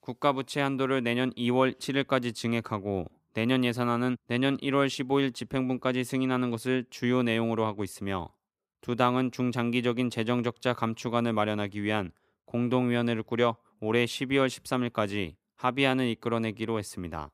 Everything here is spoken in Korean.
국가 부채 한도를 내년 2월 7일까지 증액하고 내년 예산안은 내년 1월 15일 집행분까지 승인하는 것을 주요 내용으로 하고 있으며 두 당은 중장기적인 재정적자 감축안을 마련하기 위한 공동위원회를 꾸려 올해 12월 13일까지 합의안을 이끌어내기로 했습니다.